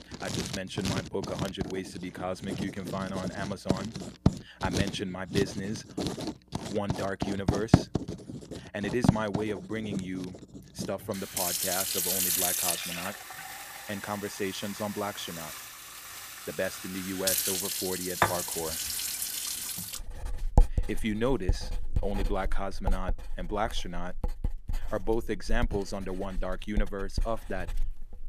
I just mentioned my book A 100 Ways to Be Cosmic you can find on Amazon. I mentioned my business One Dark Universe and it is my way of bringing you stuff from the podcast of Only Black Cosmonaut and Conversations on Black The best in the US over 40 at parkour. If you notice only Black Cosmonaut and Black Astronaut are both examples under one dark universe of that